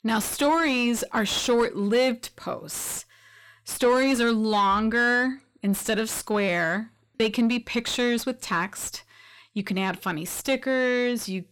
Now, stories are short lived posts. Stories are longer instead of square. They can be pictures with text. You can add funny stickers. You,